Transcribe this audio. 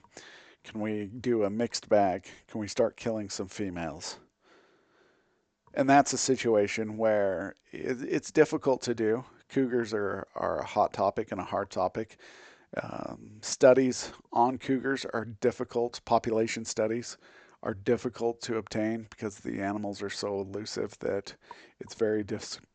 can we do a mixed bag? Can we start killing some females? And that's a situation where it's difficult to do. Cougars are are a hot topic and a hard topic. Um, studies on cougars are difficult. Population studies are difficult to obtain because the animals are so elusive that it's very diff-